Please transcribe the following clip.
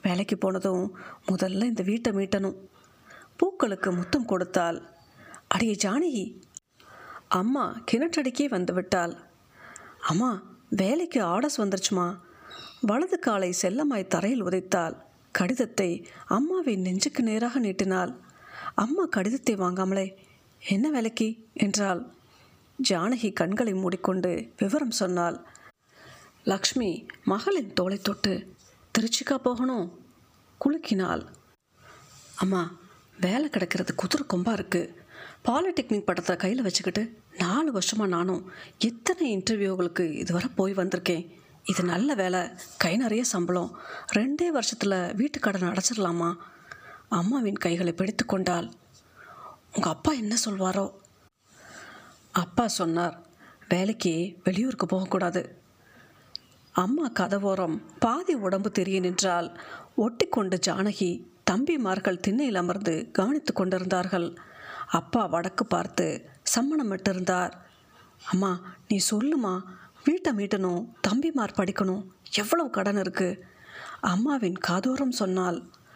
வேலைக்கு போனதும் முதல்ல இந்த வீட்டை மீட்டனும் பூக்களுக்கு முத்தம் கொடுத்தால் அடிய ஜானகி அம்மா கிணற்றடிக்கே வந்துவிட்டாள் அம்மா வேலைக்கு ஆடஸ் வந்துருச்சுமா வலது காலை செல்லமாய் தரையில் உதைத்தாள் கடிதத்தை அம்மாவின் நெஞ்சுக்கு நேராக நீட்டினாள் அம்மா கடிதத்தை வாங்காமலே என்ன வேலைக்கு என்றாள் ஜானகி கண்களை மூடிக்கொண்டு விவரம் சொன்னால் லக்ஷ்மி மகளின் தோலை தொட்டு திருச்சிக்கா போகணும் குலுக்கினாள் அம்மா வேலை கிடைக்கிறது குதிர்கொம்பாக இருக்குது பாலிடெக்னிக் படத்தை கையில் வச்சுக்கிட்டு நாலு வருஷமாக நானும் எத்தனை இன்டர்வியூகளுக்கு இதுவரை போய் வந்திருக்கேன் இது நல்ல வேலை கை நிறைய சம்பளம் ரெண்டே வருஷத்தில் வீட்டுக்கடன் அடைச்சிடலாமா அம்மாவின் கைகளை பிடித்துக்கொண்டால் கொண்டாள் உங்கள் அப்பா என்ன சொல்வாரோ அப்பா சொன்னார் வேலைக்கு வெளியூருக்கு போகக்கூடாது அம்மா கதவோரம் பாதி உடம்பு தெரிய நின்றால் ஒட்டி கொண்டு ஜானகி தம்பிமார்கள் திண்ணையில் அமர்ந்து கவனித்து கொண்டிருந்தார்கள் அப்பா வடக்கு பார்த்து சம்மணமிட்டிருந்தார் அம்மா நீ சொல்லுமா வீட்டை மீட்டணும் தம்பிமார் படிக்கணும் எவ்வளோ கடன் இருக்கு அம்மாவின் காதோரம் சொன்னால்